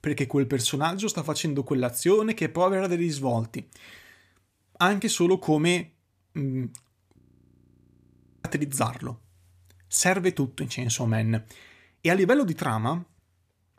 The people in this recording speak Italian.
perché quel personaggio sta facendo quell'azione che può avere degli svolti. Anche solo come, mh, caratterizzarlo. Serve tutto in omen. E a livello di trama...